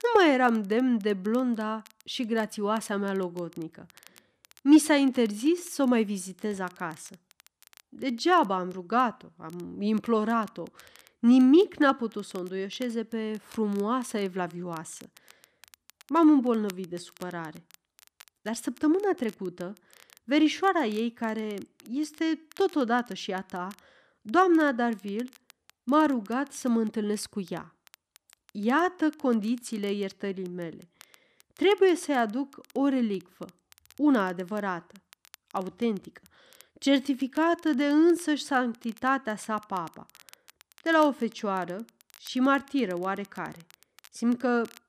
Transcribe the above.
mai eram demn de blonda și grațioasa mea logotnică. Mi s-a interzis să o mai vizitez acasă. Degeaba am rugat-o, am implorat-o. Nimic n-a putut să o pe frumoasa evlavioasă. M-am îmbolnăvit de supărare. Dar săptămâna trecută, verișoara ei, care este totodată și a ta, doamna Darville, m-a rugat să mă întâlnesc cu ea iată condițiile iertării mele. Trebuie să-i aduc o relicvă, una adevărată, autentică, certificată de însăși sanctitatea sa papa, de la o fecioară și martiră oarecare. Sim că